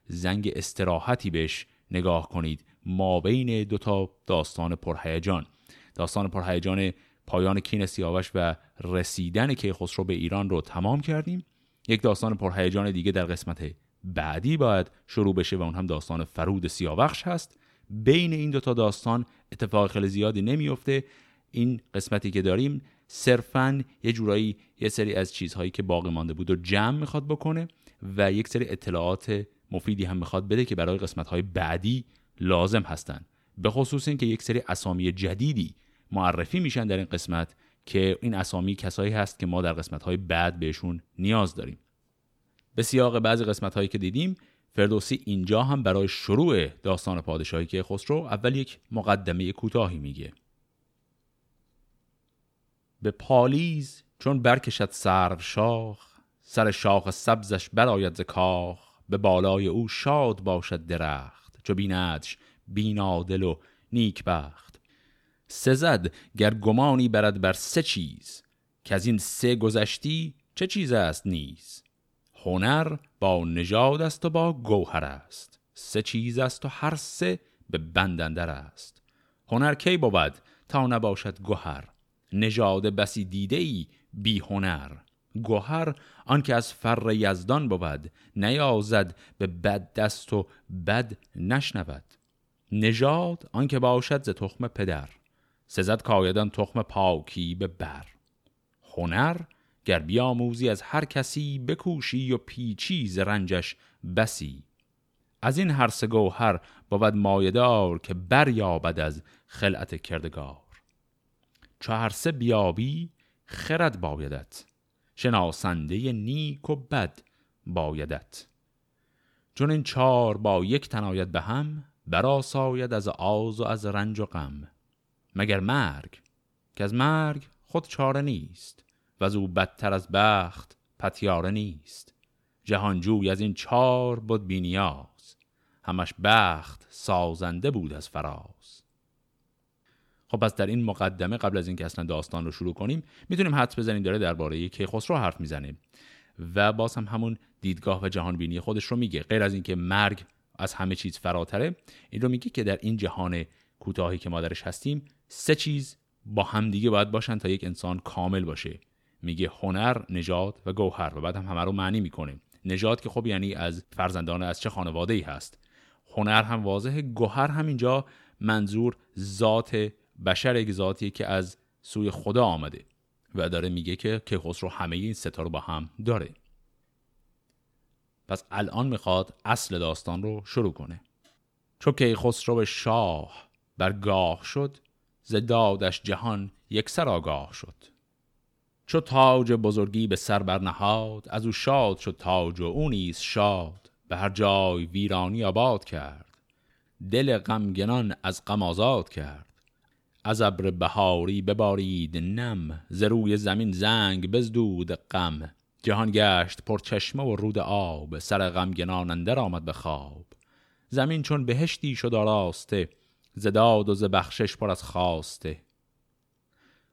زنگ استراحتی بهش نگاه کنید ما بین دو تا داستان پرهیجان داستان پرهیجان پایان کین سیاوش و رسیدن کیخسرو به ایران رو تمام کردیم یک داستان پرهیجان دیگه در قسمت بعدی باید شروع بشه و اون هم داستان فرود سیاوخش هست بین این دوتا داستان اتفاق خیلی زیادی نمیفته این قسمتی که داریم صرفا یه جورایی یه سری از چیزهایی که باقی مانده بود و جمع میخواد بکنه و یک سری اطلاعات مفیدی هم میخواد بده که برای قسمتهای بعدی لازم هستن به خصوص اینکه یک سری اسامی جدیدی معرفی میشن در این قسمت که این اسامی کسایی هست که ما در قسمت های بعد بهشون نیاز داریم به سیاق بعضی قسمت هایی که دیدیم فردوسی اینجا هم برای شروع داستان پادشاهی که خسرو اول یک مقدمه کوتاهی میگه به پالیز چون برکشد سر شاخ سر شاخ سبزش ز کاخ به بالای او شاد باشد درخت چو بیندش بینادل و نیک بخ. سزاد گر گمانی برد بر سه چیز که از این سه گذشتی چه چیز است نیز هنر با نژاد است و با گوهر است سه چیز است و هر سه به بندندر است هنر کی بود تا نباشد گوهر نژاد بسی دیدهی ای بی هنر گوهر آنکه از فر یزدان بود نیازد به بد دست و بد نشنود نژاد آنکه باشد ز تخم پدر سزد کایدان تخم پاکی به بر هنر گر بیاموزی از هر کسی بکوشی و پیچی ز رنجش بسی از این هر سه گوهر بود مایدار که بر یابد از خلعت کردگار چه هر سه بیابی خرد بایدت شناسنده نیک و بد بایدت چون این چهار با یک تنایت به هم برا ساید از آز و از رنج و غم مگر مرگ که از مرگ خود چاره نیست و از او بدتر از بخت پتیاره نیست جهانجوی از این چار بود بینیاز همش بخت سازنده بود از فراز خب پس در این مقدمه قبل از اینکه اصلا داستان رو شروع کنیم میتونیم حدس بزنیم داره درباره یکی خسرو رو حرف میزنه و باز هم همون دیدگاه و جهان بینی خودش رو میگه غیر از اینکه مرگ از همه چیز فراتره این رو میگه که در این جهان کوتاهی که مادرش هستیم سه چیز با همدیگه باید باشن تا یک انسان کامل باشه میگه هنر نجات و گوهر و بعد هم همه رو معنی میکنه نجات که خب یعنی از فرزندان از چه خانواده ای هست هنر هم واضحه گوهر هم اینجا منظور ذات بشر ذاتی که از سوی خدا آمده و داره میگه که که خسرو همه این ستا رو با هم داره پس الان میخواد اصل داستان رو شروع کنه چون که خسرو به شاه برگاه شد ز دادش جهان یک سر آگاه شد چو تاج بزرگی به سر برنهاد از او شاد شد تاج و اونیز شاد به هر جای ویرانی آباد کرد دل غمگنان از غم آزاد کرد از ابر بهاری ببارید به نم ز روی زمین زنگ بزدود غم جهان گشت پر چشمه و رود آب سر غمگنان اندر آمد به خواب زمین چون بهشتی شد آراسته زداد و ز بخشش پر از